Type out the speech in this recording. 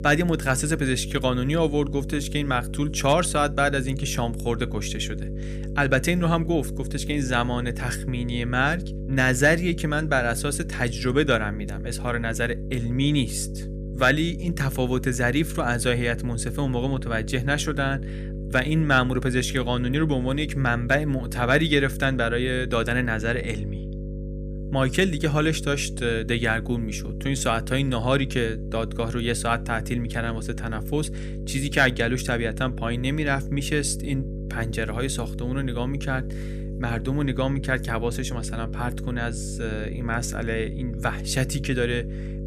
بعد یه متخصص پزشکی قانونی آورد گفتش که این مقتول چهار ساعت بعد از اینکه شام خورده کشته شده البته این رو هم گفت گفتش که این زمان تخمینی مرگ نظریه که من بر اساس تجربه دارم میدم اظهار نظر علمی نیست ولی این تفاوت ظریف رو اعضای هیئت منصفه اون موقع متوجه نشدن و این مامور پزشکی قانونی رو به عنوان یک منبع معتبری گرفتن برای دادن نظر علمی مایکل دیگه حالش داشت دگرگون میشد تو این ساعت های نهاری که دادگاه رو یه ساعت تعطیل میکردن واسه تنفس چیزی که از گلوش طبیعتا پایین نمیرفت میشست این پنجره های ساختمون رو نگاه میکرد مردم رو نگاه میکرد که حواسش رو مثلا پرت کنه از این مسئله این وحشتی که داره